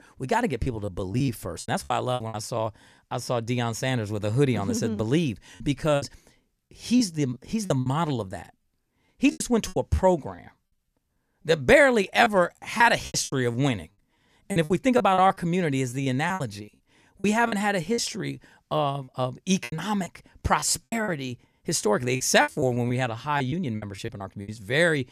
We got to get people to believe first, and that's why I love when I saw I saw Deion Sanders with a hoodie on that said "believe," because he's the he's the model of that he just went to a program that barely ever had a history of winning and if we think about our community as the analogy we haven't had a history of, of economic prosperity historically except for when we had a high union membership in our communities very